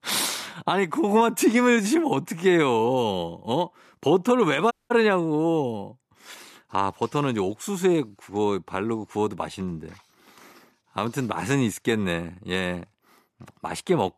아니, 고구마 튀김을 해주시면 어떡해요? 어? 버터를 왜 바르냐고! 아, 버터는 이제 옥수수에 그거 구워, 바르고 구워도 맛있는데. 아무튼 맛은 있겠네. 예. 맛있게